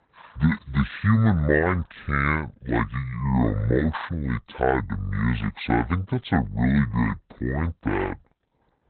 the, the human mind can't like you're emotionally tied to music. So I think that's a really great point that,